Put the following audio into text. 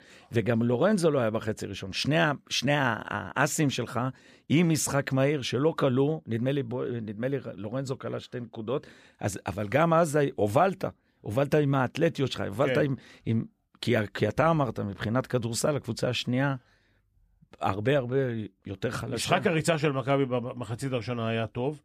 וגם לורנזו לא היה בחצי ראשון. שני, שני האסים שלך, עם משחק מהיר שלא כלו, נדמה, נדמה לי, לורנזו כלה שתי נקודות, אז, אבל גם אז הי, הובלת, הובלת עם האתלטיות שלך, הובלת כן. עם... עם כי, כי אתה אמרת, מבחינת כדורסל, הקבוצה השנייה, הרבה הרבה יותר חלפה. משחק הריצה של מכבי במחצית הראשונה היה טוב.